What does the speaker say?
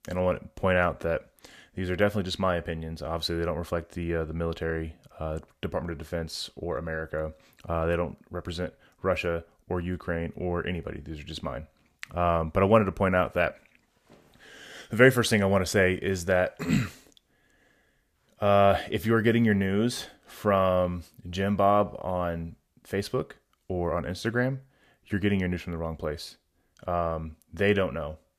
and I want to point out that these are definitely just my opinions. Obviously, they don't reflect the uh, the military, uh, Department of Defense, or America. Uh, they don't represent Russia or Ukraine or anybody. These are just mine. Um, but I wanted to point out that. The very first thing I want to say is that uh, if you are getting your news from Jim Bob on Facebook or on Instagram, you're getting your news from the wrong place. Um, they don't know.